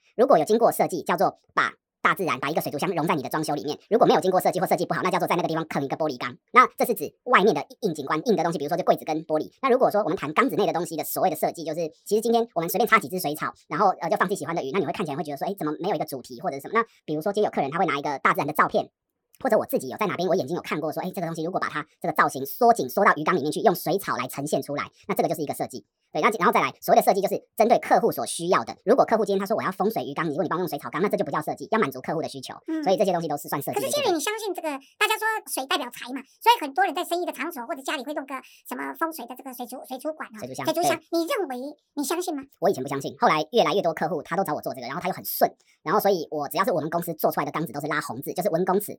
。如果有经过设计，叫做把。大自然把一个水族箱融在你的装修里面，如果没有经过设计或设计不好，那叫做在那个地方坑一个玻璃缸。那这是指外面的硬景观、硬的东西，比如说就柜子跟玻璃。那如果说我们谈缸子内的东西的所谓的设计，就是其实今天我们随便插几枝水草，然后呃就放自己喜欢的鱼，那你会看起来会觉得说，哎，怎么没有一个主题或者是什么？那比如说今天有客人他会拿一个大自然的照片。或者我自己有在哪边，我眼睛有看过，说，诶、欸、这个东西如果把它这个造型缩紧，缩到鱼缸里面去，用水草来呈现出来，那这个就是一个设计，对，那然后再来，所谓的设计就是。针对客户所需要的，如果客户今天他说我要风水鱼缸，你如果你帮我用水草缸，那这就不叫设计，要满足客户的需求。嗯，所以这些东西都是算设计的。可是 Jerry，你相信这个？大家说水代表财嘛，所以很多人在生意的场所或者家里会弄个什么风水的这个水族水族馆、哦、水族箱，水族箱，你认为你相信吗？我以前不相信，后来越来越多客户他都找我做这个，然后他又很顺。然后，所以我只要是我们公司做出来的缸子都是拉红字，就是文公尺